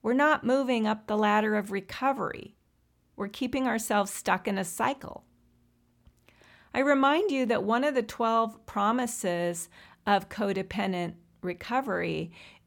we're not moving up the ladder of recovery. We're keeping ourselves stuck in a cycle. I remind you that one of the 12 promises of codependent recovery